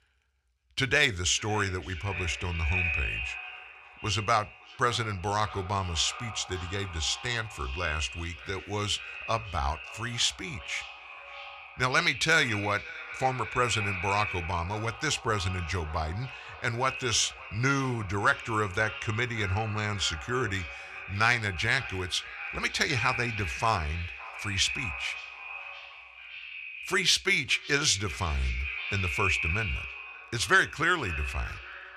Today, the story that we published on the homepage was about President Barack Obama's speech that he gave to Stanford last week that was about free speech. Now, let me tell you what former president barack obama what this president joe biden and what this new director of that committee on homeland security nina jankowitz let me tell you how they defined free speech free speech is defined in the first amendment it's very clearly defined